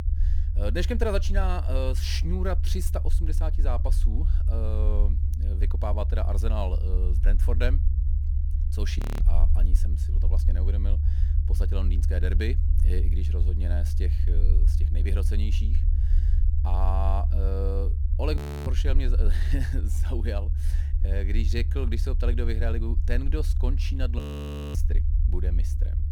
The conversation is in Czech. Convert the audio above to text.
Dneškem teda začíná uh, šňůra 380 zápasů, uh, vykopává teda Arsenal uh, s Brentfordem, což je, a ani jsem si to vlastně neuvědomil, v podstatě londýnské derby, i když rozhodně ne z těch, uh, z nejvyhrocenějších. A uh, soršil mě z- zaujal, uh, když řekl, když se ho kdo vyhrál, ligu, ten, kdo skončí nad loňskými mistry, bude mistrem.